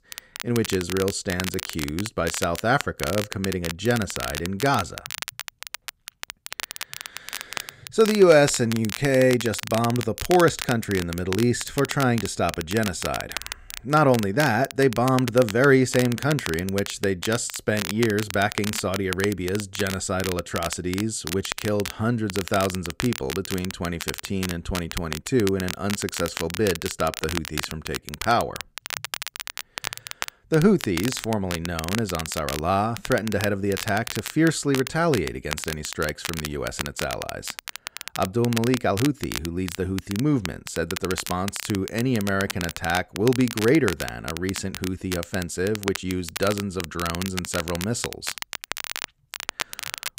in which Israel stands accused by South Africa of committing a genocide in Gaza. So, the US and UK just bombed the poorest country in the Middle East for trying to stop a genocide. Not only that, they bombed the very same country in which they just spent years backing Saudi Arabia's genocidal atrocities, which killed hundreds of thousands of people between 2015 and 2022 in an unsuccessful bid to stop the Houthis from taking power. The Houthis, formerly known as Ansar Allah, threatened ahead of the attack to fiercely retaliate against any strikes from the US and its allies. Abdul Malik al Houthi, who leads the Houthi movement, said that the response to any American attack will be greater than a recent Houthi offensive which used dozens of drones and several missiles.